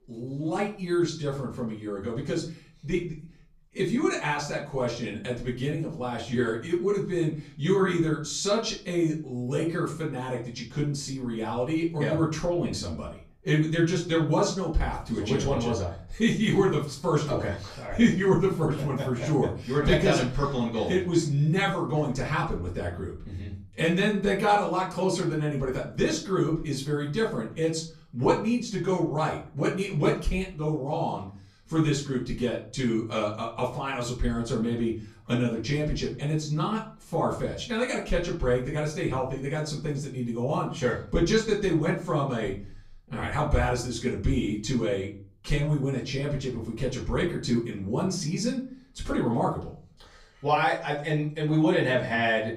light years different from a year ago. Because the, the if you would have asked that question at the beginning of last year, it would have been you were either such a Laker fanatic that you couldn't see reality, or yeah. you were trolling somebody. there just there was no path to so a Which championship. one was I? you were the first okay. one. All right. you were the first one for sure. You were decked out in purple and gold. It was never going to happen with that group. Mm-hmm. And then they got a lot closer than anybody thought. This group is very different. It's what needs to go right. What need? What can't go wrong for this group to get to a, a finals appearance or maybe another championship? And it's not far fetched. Now they got to catch a break. They got to stay healthy. They got some things that need to go on. Sure. But just that they went from a all right, how bad is this going to be to a can we win a championship if we catch a break or two in one season? It's pretty remarkable. Why? I, and and we wouldn't have had.